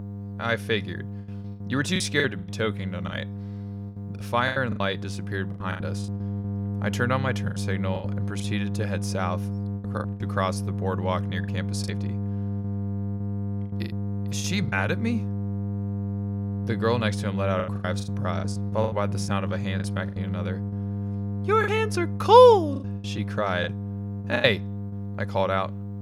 I figured. You were too scared to be toking tonight. The fire and light disappeared behind us. I turned on my turn signal and proceeded to head south to cross the boardwalk near campus safety. Is she mad at me? The girl next to him let out a cry of surprise, followed by the sound of a hand smacking another. Your hands are cold, she cried. Hey, I called out.